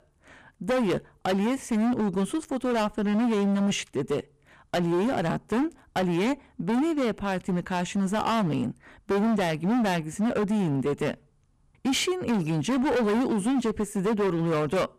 Dayı, Aliye senin uygunsuz fotoğraflarını yayınlamış dedi. Aliye'yi arattım. Aliye, beni ve partimi karşınıza almayın. Benim dergimin vergisini ödeyin dedi. İşin ilginci bu olayı uzun cephesi de doğruluyordu.